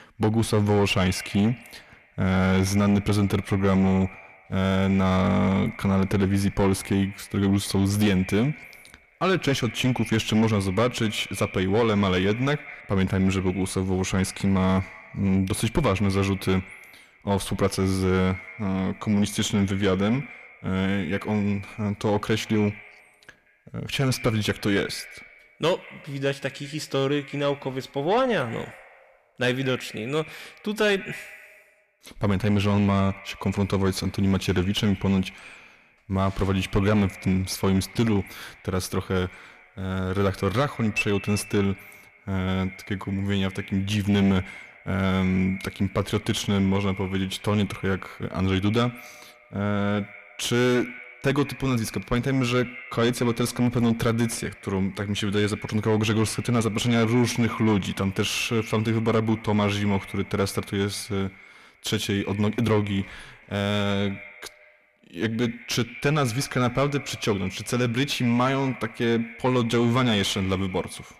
Bogusław Wołoszański Znany prezenter programu na kanale telewizji polskiej, z którego już został zdjęty, ale część odcinków jeszcze można zobaczyć za paywallem, Ale jednak pamiętajmy, że Bogusław Wołoszański ma dosyć poważne zarzuty o współpracę z komunistycznym wywiadem. Jak on to określił, chciałem sprawdzić, jak to jest. No, widać taki historyk i naukowiec powołania. No, najwidoczniej. No, tutaj. Pamiętajmy, że on ma się konfrontować z Antonim Macierewiczem i ponoć ma prowadzić programy w tym swoim stylu. Teraz trochę redaktor rachoń przejął ten styl takiego mówienia w takim dziwnym, takim patriotycznym, można powiedzieć, tonie, trochę jak Andrzej Duda. Czy tego typu nazwiska? Pamiętajmy, że koalicja obywatelska ma pewną tradycję, którą, tak mi się wydaje, zapoczątkował Grzegorz Schetyna, zapraszania różnych ludzi. Tam też w tamtych wyborach był Tomasz Zimo, który teraz startuje z Trzeciej od nogi, drogi. E, jakby, czy te nazwiska naprawdę przyciągną? Czy celebryci mają takie pole oddziaływania jeszcze dla wyborców?